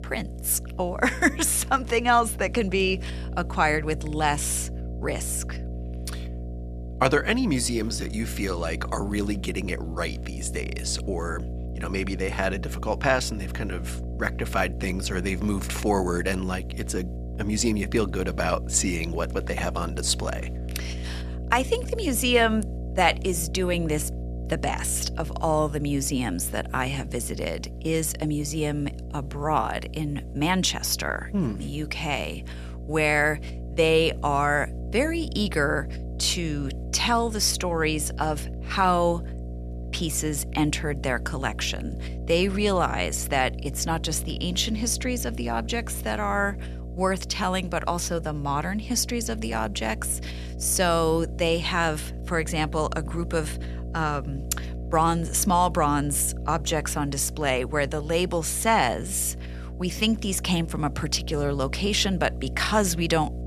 prints or something else that can be acquired with less risk. Are there any museums that you feel like are really getting it right these days or, you know, maybe they had a difficult past and they've kind of rectified things or they've moved forward and like it's a a museum you feel good about seeing what, what they have on display? I think the museum that is doing this the best of all the museums that I have visited is a museum abroad in Manchester, hmm. in the UK, where they are very eager to tell the stories of how pieces entered their collection. They realize that it's not just the ancient histories of the objects that are. Worth telling, but also the modern histories of the objects. So they have, for example, a group of um, bronze, small bronze objects on display, where the label says, "We think these came from a particular location, but because we don't